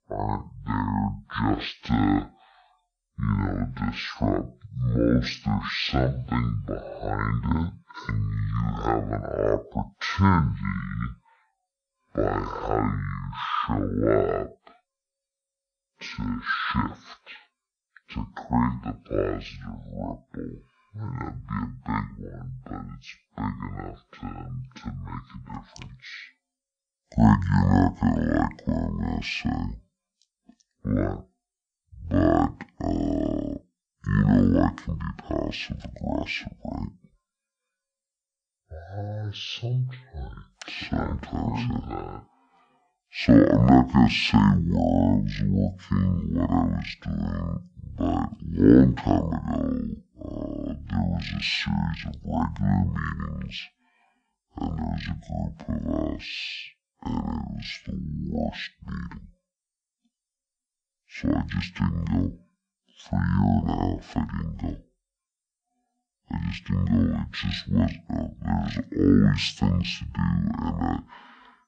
aren't there just to you know disrupt most there's something behind it, and you have an opportunity by how you show up to shift to create the positive ripple might not be a big one, but it's big enough to to make a difference. Greg, you're not gonna like what I'm gonna say what but uh you know I can be passive aggressive right uh, sometimes sometimes I've heard yeah. that so I'm not gonna say where I was working, what I was doing, but long time ago uh there was a series of regular meetings. And there was a group of us, and it was the worst meeting. So I just didn't go for a year and a half. I didn't go. I just didn't go. It just was, uh, there's always things to do. And I,